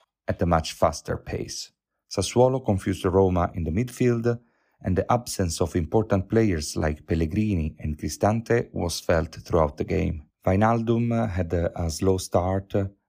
at a much faster pace. Sassuolo confused Roma in the midfield, and the absence of important players like Pellegrini and Cristante was felt throughout the game. Finaldum had a slow start